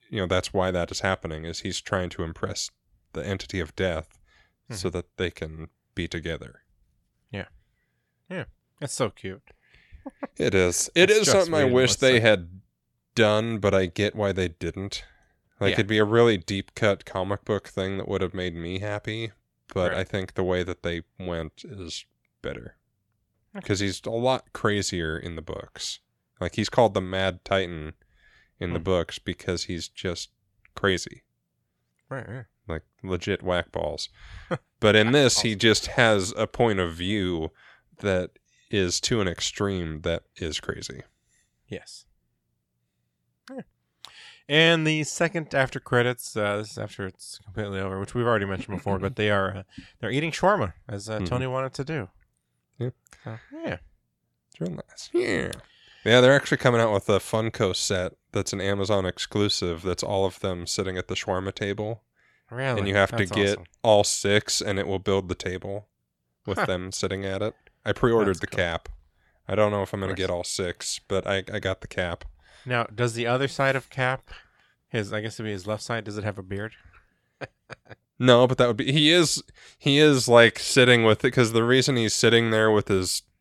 know that's why that is happening is he's trying to impress the entity of death mm-hmm. so that they can be together yeah yeah that's so cute it is it it's is something i wish they second. had done but i get why they didn't like yeah. it'd be a really deep cut comic book thing that would have made me happy, but right. I think the way that they went is better, because he's a lot crazier in the books. Like he's called the Mad Titan in mm. the books because he's just crazy, right? right. Like legit whackballs. but in Back this, balls. he just has a point of view that is to an extreme that is crazy. Yes. And the second after credits, uh, this is after it's completely over, which we've already mentioned before, but they are uh, they're eating shawarma, as uh, mm-hmm. Tony wanted to do. Yeah. So, yeah. Nice. yeah. Yeah, they're actually coming out with a Funko set that's an Amazon exclusive that's all of them sitting at the shawarma table. Really? And you have that's to get awesome. all six, and it will build the table with huh. them sitting at it. I pre-ordered that's the cool. cap. I don't know if I'm going to get all six, but I, I got the cap. Now, does the other side of Cap, his I guess it'd be his left side, does it have a beard? no, but that would be he is he is like sitting with it because the reason he's sitting there with his